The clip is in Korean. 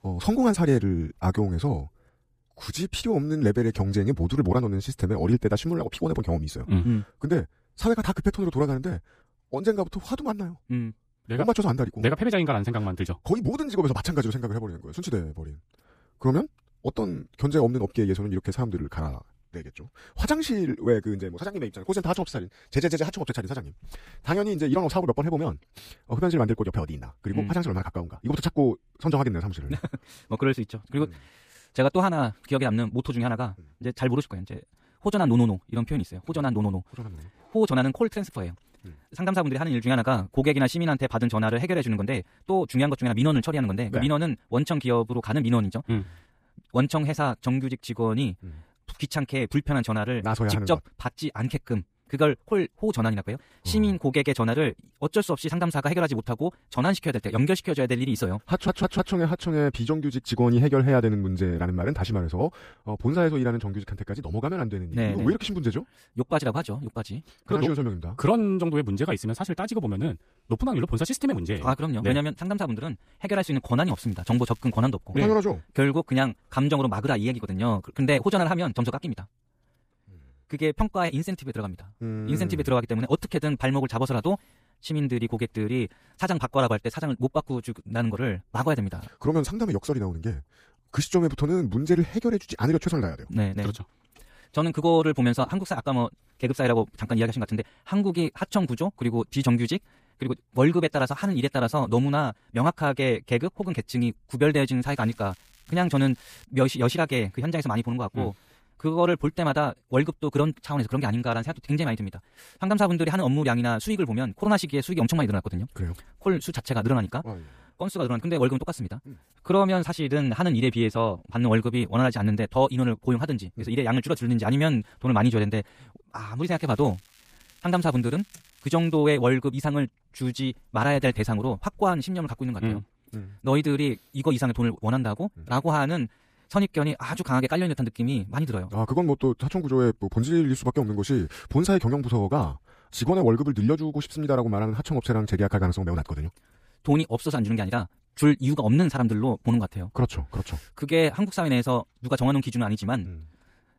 어, 성공한 사례를 악용해서, 굳이 필요 없는 레벨의 경쟁에 모두를 몰아넣는 시스템에 어릴 때다 신물나고 피곤해 본 경험이 있어요. 음, 음. 근데, 사회가 다그 패턴으로 돌아가는데, 언젠가부터 화도 많나요 음. 내가. 못 맞춰서 안 다리고. 내가 패배자인가 라는 생각만 들죠. 거의 모든 직업에서 마찬가지로 생각을 해버리는 거예요. 순치돼 버린. 그러면, 어떤 견제 없는 업계에 의해서는 이렇게 사람들을 가라. 네겠죠 화장실 외그이제뭐 사장님의 입장에 콜센터 하청업체 차린 제제제제 하청업체 차린 사장님 당연히 이제 이런 사업을 몇번 해보면 어 흡연실 만들 곳 옆에 어디 있나 그리고 음. 화장실 얼마나 가까운가 이거부터 찾고 선정하겠네요 사무실을 뭐 그럴 수 있죠 그리고 음. 제가 또 하나 기억에 남는 모토 중에 하나가 음. 이제잘 모르실 거예요 이제 호전한 노노노 이런 표현이 있어요 호전한 노노노 음. 호전한 노노노 호전환은콜 트랜스퍼예요 음. 상담사분들이 하는 일중에 하나가 고객이나 시민한테 받은 전화를 해결해 주는 건데 또 중요한 것 중에 하나 민원을 처리하는 건데 네. 그 민원은 원청 기업으로 가는 민원이죠 음. 원청 회사 정규직 직원이 음. 귀찮게 불편한 전화를 직접 받지 않게끔 그걸 콜호 전환이라고 해요 음. 시민 고객의 전화를 어쩔 수 없이 상담사가 해결하지 못하고 전환 시켜야 될때 연결 시켜줘야 될 일이 있어요. 하청에 하청에 비정규직 직원이 해결해야 되는 문제라는 말은 다시 말해서 어, 본사에서 일하는 정규직한테까지 넘어가면 안 되는 일. 네, 이거 네. 왜 이렇게 심문제죠? 욕받이라고 하죠. 욕받이. 그런 쉬운 높... 설명입니다. 그런 정도의 문제가 있으면 사실 따지고 보면은 높은 확률로 본사 시스템의 문제. 아 그럼요. 네. 왜냐하면 상담사분들은. 해결할 수 있는 권한이 없습니다. 정보 접근 권한도 없고. 당연하죠. 네, 결국 그냥 감정으로 막으라 이 얘기거든요. 근데 호전을 하면 점수가 깎입니다. 그게 평가에 인센티브에 들어갑니다. 음... 인센티브에 들어가기 때문에 어떻게든 발목을 잡아서라도 시민들이, 고객들이 사장 바꿔라고 할때 사장을 못바꾸나는 거를 막아야 됩니다. 그러면 상담의 역설이 나오는 게그 시점에부터는 문제를 해결해주지 않으려 최선을 다해야 돼요. 네, 네. 그렇죠. 저는 그거를 보면서 한국 사회, 아까 뭐 계급 사회라고 잠깐 이야기하신 것 같은데 한국이 하청구조, 그리고 비정규직, 그리고 월급에 따라서 하는 일에 따라서 너무나 명확하게 계급 혹은 계층이 구별되어진 사회가 아닐까. 그냥 저는 여시, 여실하게 그 현장에서 많이 보는 것 같고 음. 그거를 볼 때마다 월급도 그런 차원에서 그런 게 아닌가라는 생각도 굉장히 많이 듭니다. 상담사분들이 하는 업무량이나 수익을 보면 코로나 시기에 수익이 엄청 많이 늘어났거든요. 그래요. 콜수 자체가 늘어나니까. 아유. 건수가 늘어났는데. 근데 월급은 똑같습니다. 음. 그러면 사실은 하는 일에 비해서 받는 월급이 원활하지 않는데 더 인원을 고용하든지 그래서 음. 일의 양을 줄어주는지 아니면 돈을 많이 줘야 되는데 아무리 생각해봐도 상담사 분들은 그 정도의 월급 이상을 주지 말아야 될 대상으로 확고한 신념을 갖고 있는 것 같아요. 음. 음. 너희들이 이거 이상의 돈을 원한다고? 음. 라고 하는 선입견이 아주 강하게 깔려있는 듯한 느낌이 많이 들어요. 아, 그건 뭐또 사촌구조의 뭐 본질일 수밖에 없는 것이 본사의 경영부서가 직원의 월급을 늘려주고 싶습니다라고 말하는 하청업체랑 재계약할 가능성은 매우 낮거든요. 돈이 없어서 안 주는 게 아니라 줄 이유가 없는 사람들로 보는 것 같아요. 그렇죠, 그렇죠. 그게 한국 사회 내에서 누가 정한 온 기준은 아니지만